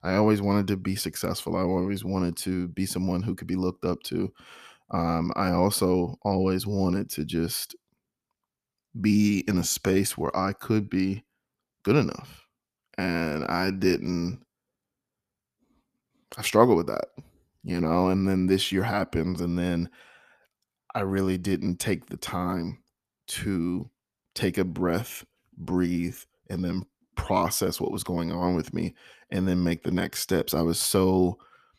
I always wanted to be successful. I always wanted to be someone who could be looked up to. Um, I also always wanted to just be in a space where I could be good enough. And I didn't, I struggled with that, you know. And then this year happens, and then I really didn't take the time to take a breath, breathe, and then process what was going on with me. And then make the next steps. I was so